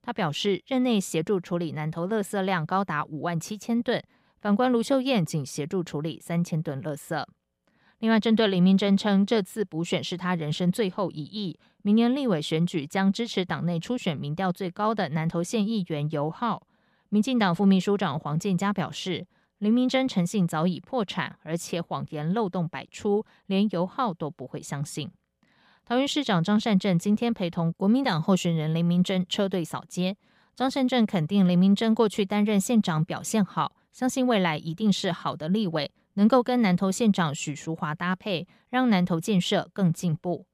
他表示，任内协助处理南投垃色量高达五万七千吨，反观卢秀燕仅协助处理三千吨垃色。另外，针对林明珍，称这次补选是他人生最后一役，明年立委选举将支持党内初选民调最高的南投县议员尤浩。民进党副秘书长黄健嘉表示。林明真诚信早已破产，而且谎言漏洞百出，连油耗都不会相信。桃园市长张善政今天陪同国民党候选人林明真车队扫街，张善政肯定林明珍过去担任县长表现好，相信未来一定是好的立委，能够跟南投县长许淑华搭配，让南投建设更进步